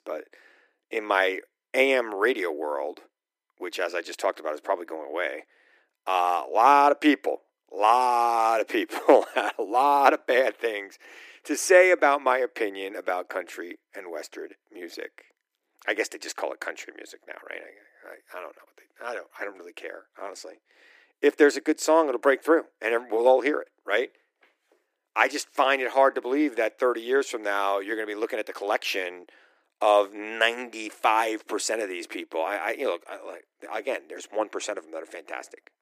but in my am radio world which as i just talked about is probably going away uh a lot of people a lot of people a lot of bad things to say about my opinion about country and western music I guess they just call it country music now, right? I, I, I don't know. I don't. I don't really care, honestly. If there's a good song, it'll break through, and we'll all hear it, right? I just find it hard to believe that 30 years from now you're going to be looking at the collection of 95 percent of these people. I, I you know like again, there's one percent of them that are fantastic